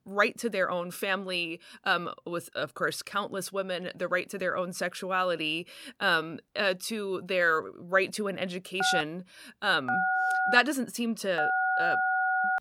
right to their own family um, with, of course, countless women, the right to their own sexuality um uh, to their right to an education um that doesn't seem to uh,